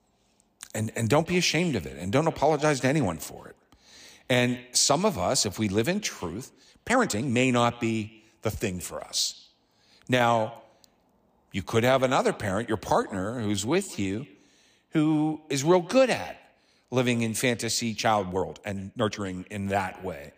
and, and don't be ashamed of it and don't apologize to anyone for it. And some of us, if we live in truth, parenting may not be the thing for us. Now, you could have another parent, your partner, who's with you, who is real good at. Living in fantasy child world and nurturing in that way.